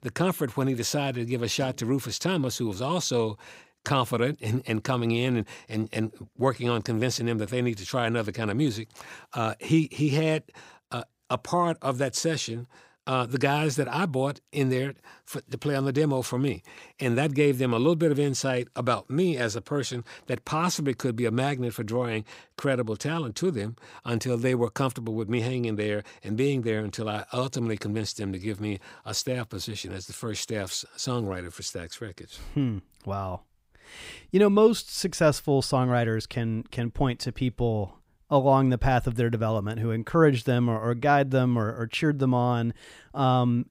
the comfort when he decided to give a shot to Rufus Thomas, who was also. Confident and coming in and, and, and working on convincing them that they need to try another kind of music. Uh, he, he had a, a part of that session, uh, the guys that I bought in there for, to play on the demo for me. And that gave them a little bit of insight about me as a person that possibly could be a magnet for drawing credible talent to them until they were comfortable with me hanging there and being there until I ultimately convinced them to give me a staff position as the first staff songwriter for Stax Records. Hmm. Wow. You know, most successful songwriters can can point to people along the path of their development who encouraged them, or, or guide them, or, or cheered them on. Um,